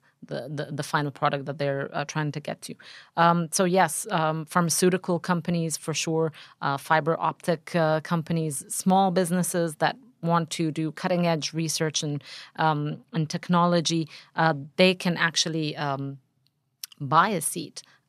the the final product that they're uh, trying to get to. Um, so yes, um, pharmaceutical companies for sure, uh, fiber optic uh, companies, small businesses that want to do cutting edge research and um, and technology, uh, they can actually. Um, Buy a seat uh,